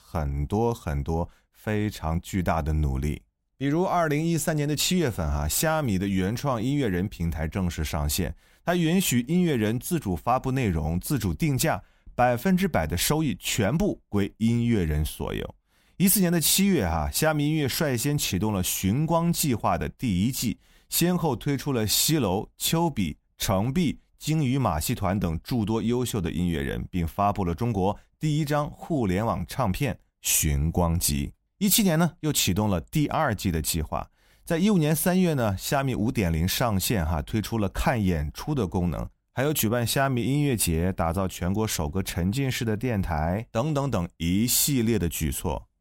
很多很多非常巨大的努力。比如，二零一三年的七月份啊，虾米的原创音乐人平台正式上线，它允许音乐人自主发布内容、自主定价。百分之百的收益全部归音乐人所有。一四年的七月、啊，哈，虾米音乐率先启动了寻光计划的第一季，先后推出了西楼、丘比、澄碧、鲸鱼马戏团等诸多优秀的音乐人，并发布了中国第一张互联网唱片《寻光集》。一七年呢，又启动了第二季的计划。在一五年三月呢，虾米五点零上线、啊，哈，推出了看演出的功能。还有举办虾米音乐节、打造全国首个沉浸式的电台等等等一系列的举措